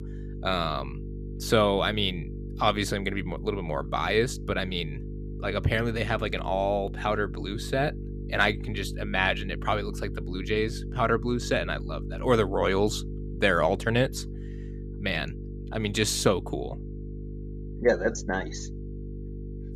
Um so I mean, obviously I'm going to be more, a little bit more biased, but I mean, like apparently they have like an all powder blue set and I can just imagine it probably looks like the Blue Jays powder blue set and I love that or the Royals, their alternates. Man, I mean just so cool. Yeah, that's nice.